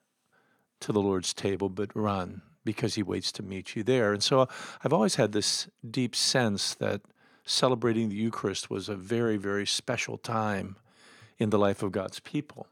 to the Lord's table, but run because he waits to meet you there. And so I've always had this deep sense that celebrating the Eucharist was a very, very special time in the life of God's people.